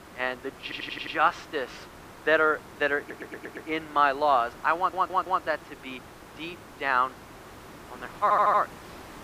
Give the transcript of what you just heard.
and the justice that are, that are in my laws, I want that to be deep down on their hearts.